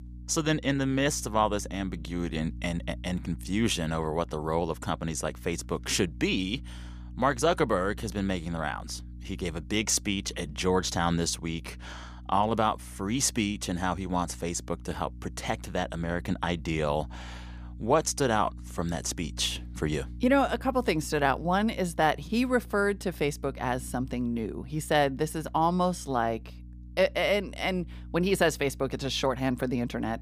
So then in the midst of all this ambiguity and, and and confusion over what the role of companies like Facebook should be Mark Zuckerberg has been making the rounds. He gave a big speech at Georgetown this week all about free speech and how he wants Facebook to help protect that American ideal, what stood out from that speech for you? You know, a couple things stood out. One is that he referred to Facebook as something new. He said, this is almost like and and when he says Facebook, it's a shorthand for the internet.